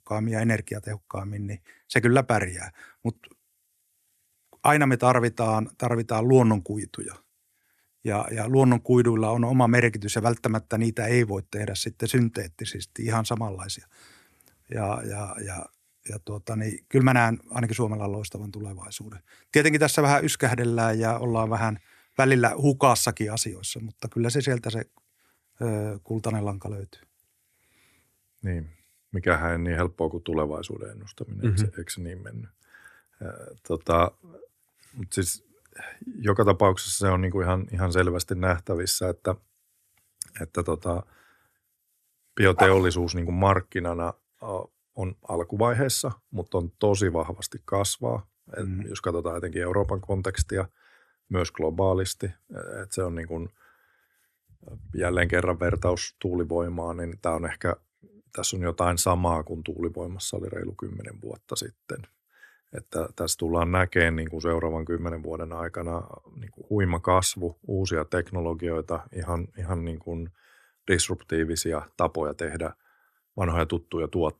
ja energiatehokkaammin, niin se kyllä pärjää, mutta aina me tarvitaan, tarvitaan luonnonkuituja. Ja, ja luonnonkuiduilla on oma merkitys ja välttämättä niitä ei voi tehdä sitten synteettisesti, ihan samanlaisia. Ja, ja, ja, ja tuotani, kyllä mä näen ainakin Suomella loistavan tulevaisuuden. Tietenkin tässä vähän yskähdellään ja ollaan vähän välillä hukaassakin asioissa, mutta kyllä se sieltä se kultanen lanka löytyy. Niin, mikähän ei niin helppoa kuin tulevaisuuden ennustaminen, mm-hmm. eikö, eikö niin mennyt? Tota, mutta siis joka tapauksessa se on niin kuin ihan, ihan selvästi nähtävissä, että, että tota, bioteollisuus niin kuin markkinana on alkuvaiheessa, mutta on tosi vahvasti kasvaa. Mm. Jos katsotaan etenkin Euroopan kontekstia myös globaalisti, että se on niin kuin jälleen kerran vertaus tuulivoimaa, niin tää on ehkä, tässä on jotain samaa kuin tuulivoimassa oli reilu kymmenen vuotta sitten että tässä tullaan näkemään niin kuin seuraavan kymmenen vuoden aikana niin huima kasvu, uusia teknologioita, ihan, ihan niin kuin disruptiivisia tapoja tehdä vanhoja tuttuja